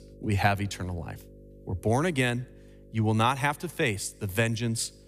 we have eternal life. We're born again. You will not have to face the vengeance